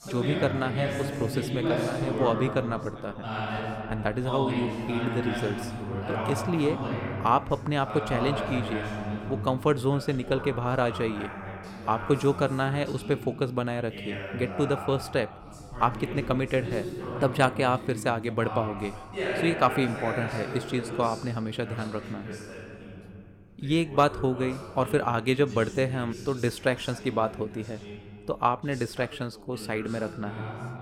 जो भी करना है उस प्रोसेस में करना है वो अभी करना पड़ता है and that is how you yield the result तो इसलिए आप अपने आप को चैलेंज कीजिए वो कंफर्ट जोन से निकल के बाहर आ जाइए आपको जो करना है उस पर फोकस बनाए रखिए gate to the first step आप कितने कमिटेड है तब जाके आप फिर से आगे बढ़ पाओगे सो so ये काफ़ी इंपॉर्टेंट है इस चीज को आपने हमेशा ध्यान रखना है ये एक बात हो गई और फिर आगे जब बढ़ते हैं हम तो डिस्ट्रैक्शंस की बात होती है तो आपने डिस्ट्रैक्शंस को साइड में रखना है